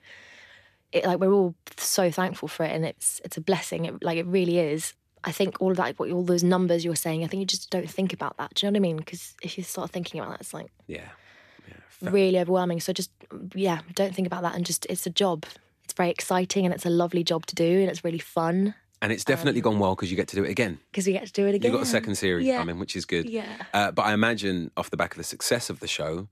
it like we're all so thankful for it, and it's it's a blessing, it, like it really is. I think all of that, what all those numbers you're saying, I think you just don't think about that. Do you know what I mean? Because if you start thinking about that, it's like yeah, yeah really overwhelming. So just yeah, don't think about that, and just it's a job. It's very exciting, and it's a lovely job to do, and it's really fun. And it's definitely um, gone well because you get to do it again. Because you get to do it again. You've got a second series yeah. coming, which is good. Yeah. Uh, but I imagine, off the back of the success of the show